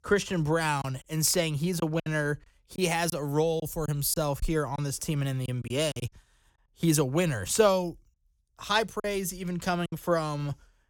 Christian Brown and saying he's a winner, he has a role for himself here on this team and in the NBA. He's a winner. So, high praise even coming from